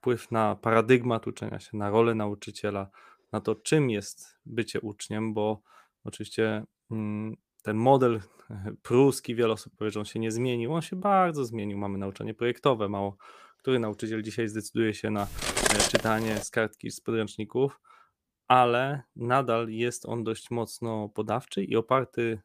na paradygmat uczenia się, na rolę nauczyciela, na to, czym jest bycie uczniem, bo oczywiście ten model pruski, wielu osób powiedzą, się nie zmienił. On się bardzo zmienił. Mamy nauczanie projektowe, mało który nauczyciel dzisiaj zdecyduje się na czytanie z kartki, z podręczników, ale nadal jest on dość mocno podawczy i oparty.